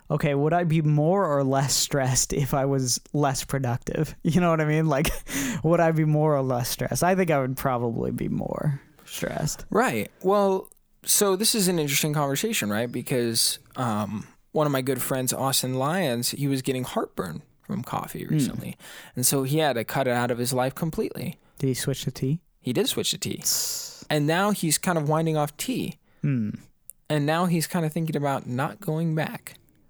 okay would i be more or less stressed if i was less productive you know what i mean like would i be more or less stressed i think i would probably be more stressed right well so this is an interesting conversation, right? Because um, one of my good friends, Austin Lyons, he was getting heartburn from coffee recently, mm. and so he had to cut it out of his life completely. Did he switch to tea? He did switch to tea, it's... and now he's kind of winding off tea. Mm. And now he's kind of thinking about not going back,